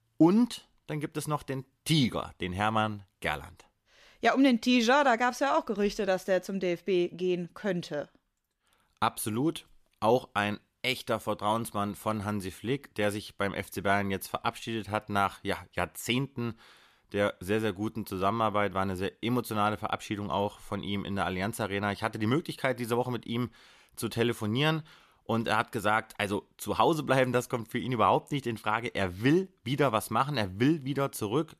Und. Dann gibt es noch den Tiger, den Hermann Gerland. Ja, um den Tiger, da gab es ja auch Gerüchte, dass der zum DFB gehen könnte. Absolut, auch ein echter Vertrauensmann von Hansi Flick, der sich beim FC Bayern jetzt verabschiedet hat nach ja, Jahrzehnten der sehr, sehr guten Zusammenarbeit. War eine sehr emotionale Verabschiedung auch von ihm in der Allianz Arena. Ich hatte die Möglichkeit, diese Woche mit ihm zu telefonieren. Und er hat gesagt, also zu Hause bleiben, das kommt für ihn überhaupt nicht in Frage. Er will wieder was machen. Er will wieder zurück.